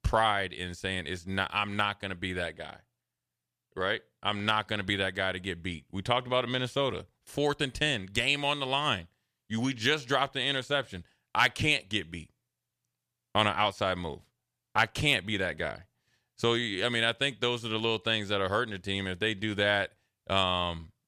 pride in saying it's not. I'm not going to be that guy, right? I'm not going to be that guy to get beat. We talked about it in Minnesota, fourth and ten, game on the line. You, we just dropped the interception. I can't get beat on an outside move. I can't be that guy. So I mean, I think those are the little things that are hurting the team if they do that um,